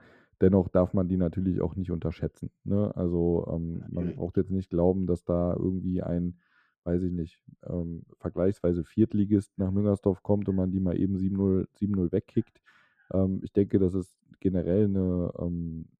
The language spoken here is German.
Dennoch darf man die natürlich auch nicht unterschätzen. Ne? Also, ähm, ja, man richtig. braucht jetzt nicht glauben, dass da irgendwie ein, weiß ich nicht, ähm, vergleichsweise Viertligist nach Müngersdorf kommt und man die mal eben 7-0, 7-0 wegkickt. Ähm, ich denke, das ist generell eine, ähm,